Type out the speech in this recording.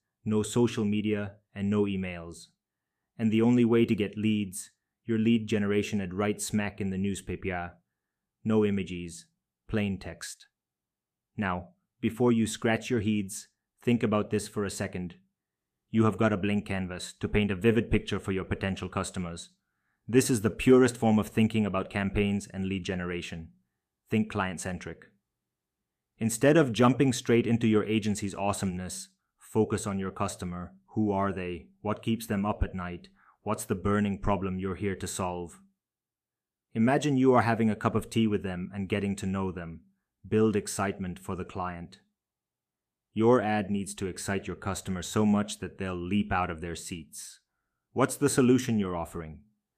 no social media and no emails. And the only way to get leads, your lead generation had right smack in the newspaper, yeah. no images, plain text. Now, before you scratch your heads, think about this for a second. You have got a blank canvas to paint a vivid picture for your potential customers. This is the purest form of thinking about campaigns and lead generation. Think client-centric. Instead of jumping straight into your agency's awesomeness, focus on your customer. Who are they? What keeps them up at night? What's the burning problem you're here to solve? Imagine you are having a cup of tea with them and getting to know them. Build excitement for the client. Your ad needs to excite your customer so much that they'll leap out of their seats. What's the solution you're offering?